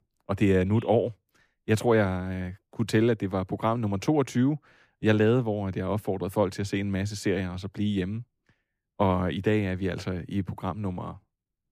Og det er nu et år. Jeg tror, jeg øh, kunne tælle, at det var program nummer 22, jeg lavede, hvor jeg opfordrede folk til at se en masse serier og så blive hjemme. Og i dag er vi altså i program nummer